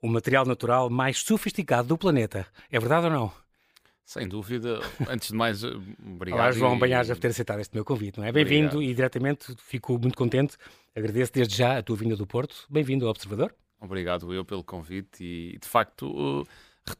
o material natural mais sofisticado do planeta. É verdade ou não? Sem dúvida. Antes de mais, obrigado. Olá, João e... Banhás, por ter aceitado este meu convite. Não é? Bem-vindo obrigado. e, diretamente, fico muito contente. Agradeço desde já a tua vinda do Porto. Bem-vindo ao Observador. Obrigado eu pelo convite e, de facto... Uh